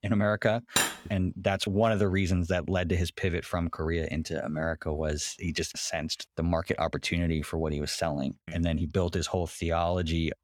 in america and that's one of the reasons that led to his pivot from korea into america was he just sensed the market opportunity for what he was selling and then he built his whole theology